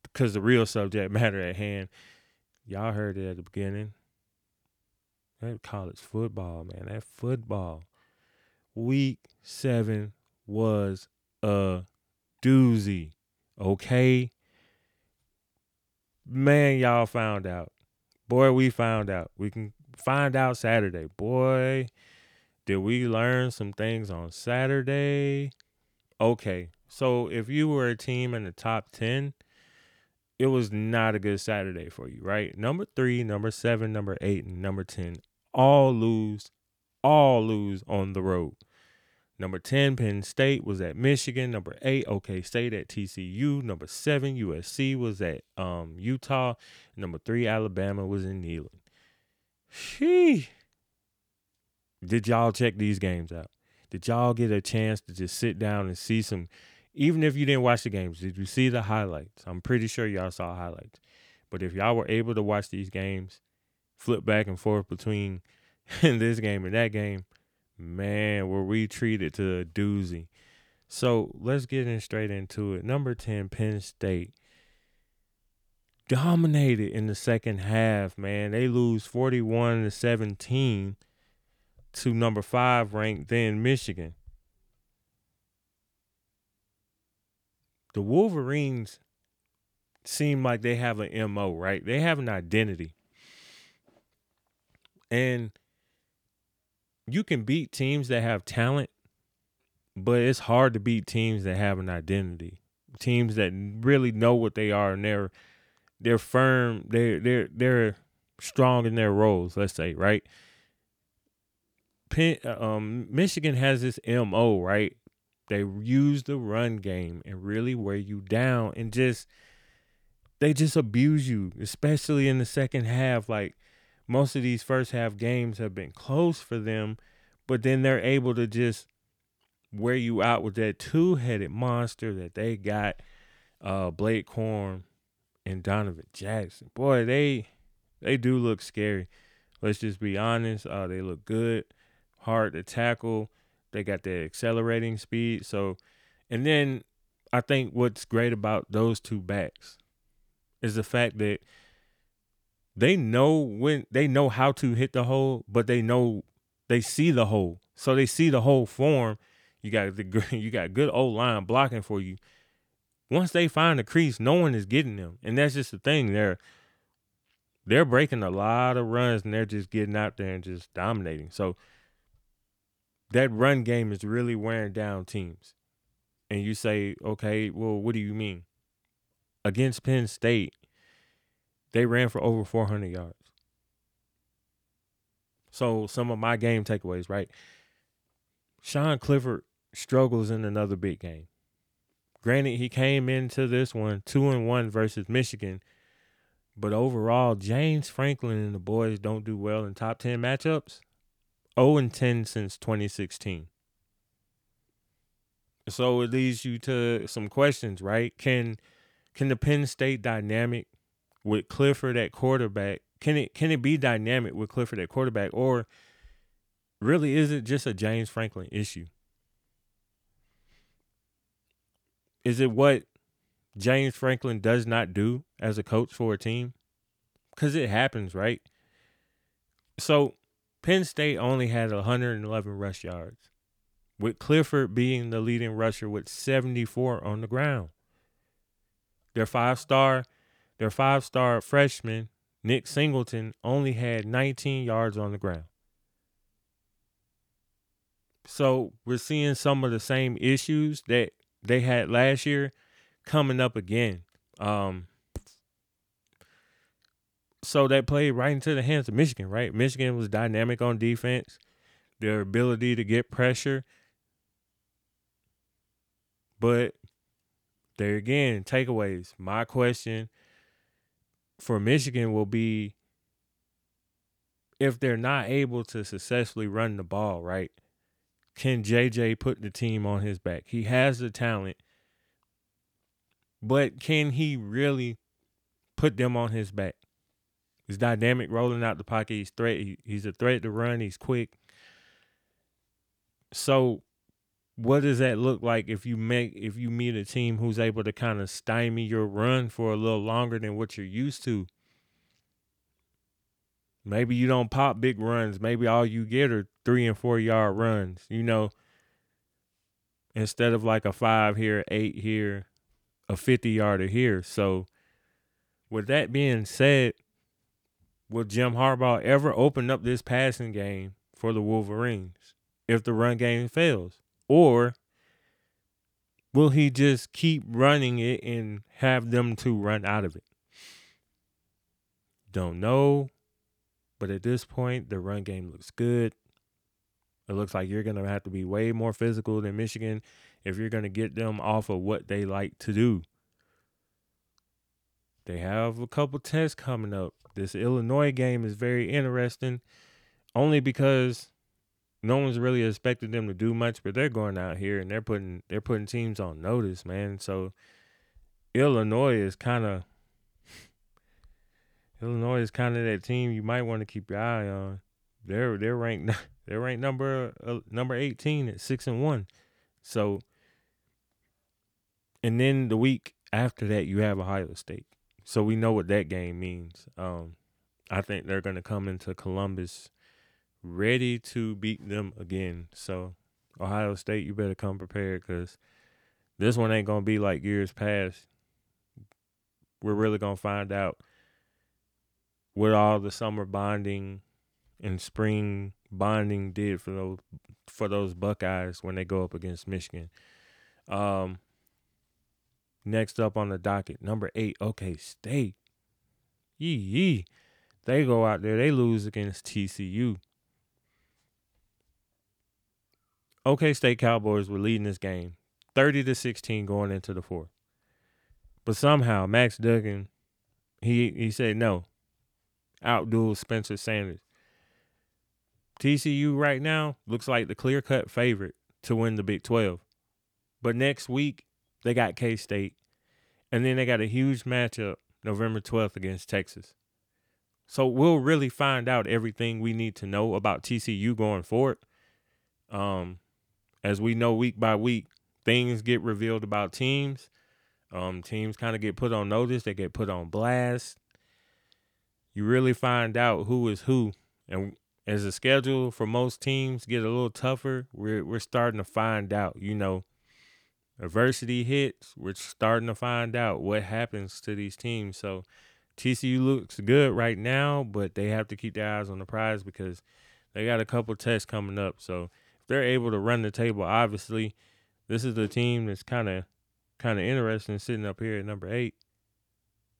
Because the real subject matter at hand, y'all heard it at the beginning. That college football, man. That football. Week seven was a doozy. Okay. Man, y'all found out. Boy, we found out. We can find out Saturday. Boy, did we learn some things on Saturday? Okay, so if you were a team in the top ten, it was not a good Saturday for you, right? Number three, number seven, number eight, and number ten all lose, all lose on the road. Number ten, Penn State was at Michigan. Number eight, OK State at TCU. Number seven, USC was at um Utah. Number three, Alabama was in England. shee did y'all check these games out? Did y'all get a chance to just sit down and see some? Even if you didn't watch the games, did you see the highlights? I'm pretty sure y'all saw highlights. But if y'all were able to watch these games, flip back and forth between in this game and that game, man, were we treated to a doozy. So let's get in straight into it. Number 10, Penn State. Dominated in the second half, man. They lose 41 to 17 to number five ranked then Michigan. The Wolverines seem like they have an MO, right? They have an identity. And you can beat teams that have talent, but it's hard to beat teams that have an identity. Teams that really know what they are and they're they're firm. They're they're they're strong in their roles, let's say, right? um Michigan has this MO right they use the run game and really wear you down and just they just abuse you especially in the second half like most of these first half games have been close for them but then they're able to just wear you out with that two-headed monster that they got uh Blake Corn and Donovan Jackson boy they they do look scary let's just be honest uh they look good Hard to tackle. They got the accelerating speed. So, and then I think what's great about those two backs is the fact that they know when they know how to hit the hole, but they know they see the hole. So they see the whole form. You got the you got good old line blocking for you. Once they find the crease, no one is getting them, and that's just the thing. They're they're breaking a lot of runs, and they're just getting out there and just dominating. So. That run game is really wearing down teams. And you say, okay, well, what do you mean? Against Penn State, they ran for over 400 yards. So, some of my game takeaways, right? Sean Clifford struggles in another big game. Granted, he came into this one two and one versus Michigan, but overall, James Franklin and the boys don't do well in top 10 matchups. 0 and 10 since 2016 so it leads you to some questions right can can the penn state dynamic with clifford at quarterback can it can it be dynamic with clifford at quarterback or really is it just a james franklin issue is it what james franklin does not do as a coach for a team because it happens right so Penn State only had 111 rush yards with Clifford being the leading rusher with 74 on the ground. Their five-star their five-star freshman Nick Singleton only had 19 yards on the ground. So, we're seeing some of the same issues that they had last year coming up again. Um so they played right into the hands of Michigan, right? Michigan was dynamic on defense, their ability to get pressure. But there again, takeaways. My question for Michigan will be if they're not able to successfully run the ball, right? Can JJ put the team on his back? He has the talent, but can he really put them on his back? He's dynamic rolling out the pocket. He's threat. He, he's a threat to run. He's quick. So what does that look like if you make if you meet a team who's able to kind of stymie your run for a little longer than what you're used to? Maybe you don't pop big runs. Maybe all you get are three and four yard runs, you know, instead of like a five here, eight here, a fifty-yarder here. So with that being said. Will Jim Harbaugh ever open up this passing game for the Wolverines if the run game fails? Or will he just keep running it and have them to run out of it? Don't know. But at this point, the run game looks good. It looks like you're going to have to be way more physical than Michigan if you're going to get them off of what they like to do. They have a couple tests coming up. This Illinois game is very interesting, only because no one's really expected them to do much, but they're going out here and they're putting they're putting teams on notice, man. So Illinois is kind of Illinois kind of that team you might want to keep your eye on. They're, they're, ranked, they're ranked number uh, number 18 at six and one. So and then the week after that you have a Ohio State. So we know what that game means. Um, I think they're gonna come into Columbus ready to beat them again. So Ohio State, you better come prepared, cause this one ain't gonna be like years past. We're really gonna find out what all the summer bonding and spring bonding did for those for those Buckeyes when they go up against Michigan. Um. Next up on the docket, number eight, OK State. Yee yee, they go out there, they lose against TCU. OK State Cowboys were leading this game, thirty to sixteen, going into the fourth. But somehow, Max Duggan, he he said no, Outduel Spencer Sanders. TCU right now looks like the clear-cut favorite to win the Big Twelve. But next week, they got K State. And then they got a huge matchup November 12th against Texas. So we'll really find out everything we need to know about TCU going forward. Um, as we know, week by week, things get revealed about teams. Um, teams kind of get put on notice. They get put on blast. You really find out who is who. And as the schedule for most teams get a little tougher, we're, we're starting to find out, you know, Adversity hits. We're starting to find out what happens to these teams. So TCU looks good right now, but they have to keep their eyes on the prize because they got a couple tests coming up. So if they're able to run the table, obviously, this is the team that's kind of kind of interesting sitting up here at number eight.